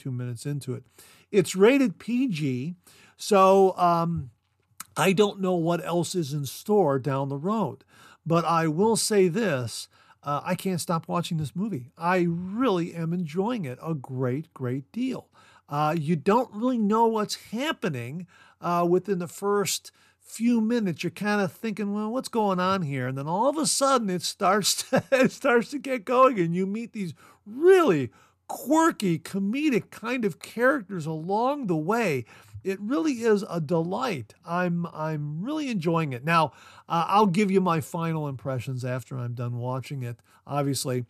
minutes into it. It's rated PG. So um, I don't know what else is in store down the road. But I will say this uh, I can't stop watching this movie. I really am enjoying it a great, great deal. Uh, you don't really know what's happening uh, within the first. Few minutes, you're kind of thinking, "Well, what's going on here?" And then all of a sudden, it starts to it starts to get going, and you meet these really quirky, comedic kind of characters along the way. It really is a delight. I'm I'm really enjoying it now. Uh, I'll give you my final impressions after I'm done watching it, obviously.